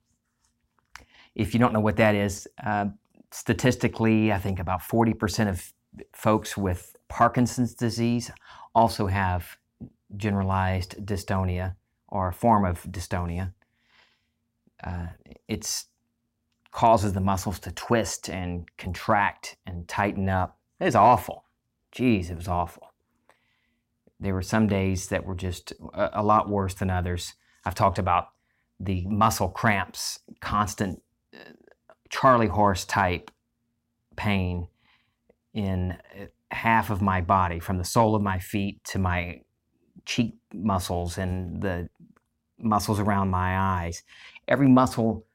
if you don't know what that is, uh, statistically, i think about 40% of folks with parkinson's disease also have generalized dystonia or a form of dystonia. Uh, it causes the muscles to twist and contract and tighten up. it's awful. jeez, it was awful there were some days that were just a lot worse than others. i've talked about the muscle cramps, constant charley horse type pain in half of my body, from the sole of my feet to my cheek muscles and the muscles around my eyes. every muscle